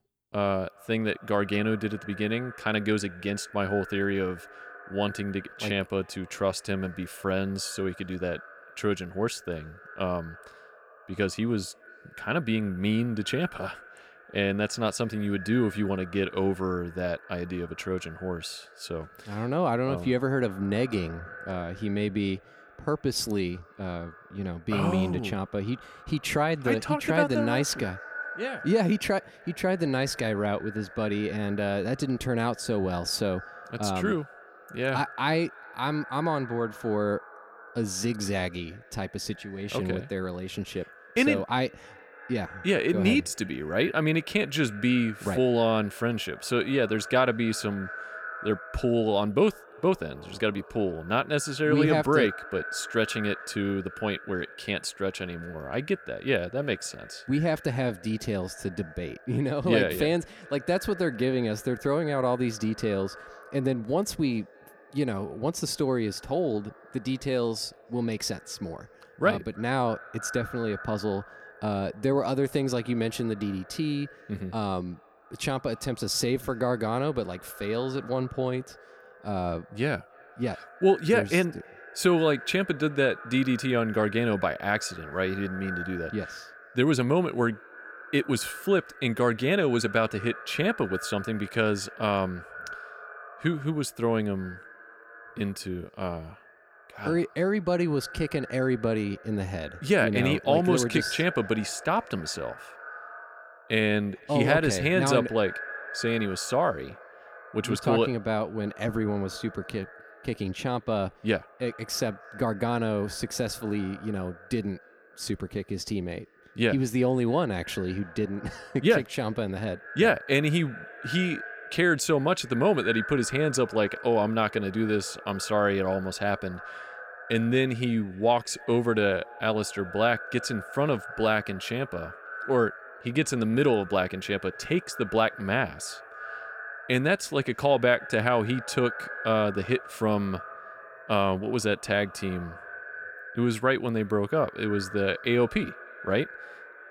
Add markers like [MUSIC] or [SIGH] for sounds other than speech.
uh, thing that gargano did at the beginning kind of goes against my whole theory of Wanting to get like, Champa to trust him and be friends, so he could do that Trojan horse thing. Um, because he was kind of being mean to Champa, and that's not something you would do if you want to get over that idea of a Trojan horse. So I don't know. I don't um, know if you ever heard of negging. Uh, he may be purposely, uh, you know, being oh. mean to Champa. He he tried the he tried about the nice guy. Too. Yeah, yeah. He tried he tried the nice guy route with his buddy, and uh, that didn't turn out so well. So that's um, true. Yeah, I, I, I'm, I'm on board for a zigzaggy type of situation okay. with their relationship. And so it, I, yeah, yeah, it go needs ahead. to be right. I mean, it can't just be full right. on friendship. So yeah, there's got to be some their pull on both both ends. There's got to be pull, not necessarily we a break, to, but stretching it to the point where it can't stretch anymore. I get that. Yeah, that makes sense. We have to have details to debate. You know, [LAUGHS] Like yeah, yeah. fans like that's what they're giving us. They're throwing out all these details, and then once we you know once the story is told the details will make sense more right uh, but now it's definitely a puzzle uh there were other things like you mentioned the ddt mm-hmm. um champa attempts to save for gargano but like fails at one point uh yeah yeah well yeah there's... and so like champa did that ddt on gargano by accident right he didn't mean to do that yes there was a moment where it was flipped and gargano was about to hit champa with something because um who who was throwing him into uh God. everybody was kicking everybody in the head yeah you know? and he like almost kicked just... champa but he stopped himself and oh, he had okay. his hands now up like saying he was sorry which was, was talking cool. about when everyone was super ki- kicking champa yeah a- except gargano successfully you know didn't super kick his teammate yeah he was the only one actually who didn't [LAUGHS] yeah. kick champa in the head yeah, yeah. and he he Cared so much at the moment that he put his hands up, like, "Oh, I'm not gonna do this. I'm sorry, it almost happened." And then he walks over to Alistair Black, gets in front of Black and Champa, or he gets in the middle of Black and Champa, takes the Black Mass, and that's like a call back to how he took uh, the hit from uh, what was that tag team? It was right when they broke up. It was the AOP, right?